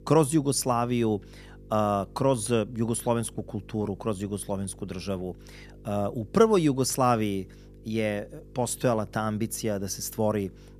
kroz Jugoslaviju kroz jugoslovensku kulturu kroz jugoslovensku državu u prvoj Jugoslaviji je postojala ta ambicija da se stvori